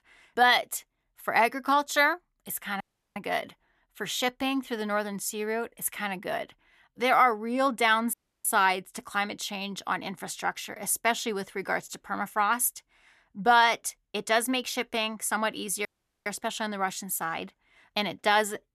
But for agriculture, it's kind of good. For shipping through the Northern Sea Route, it's kind of good. There are real downsides to climate change on infrastructure, especially with regards to permafrost. But it does make shipping somewhat easier, especially on the Russian side. And it does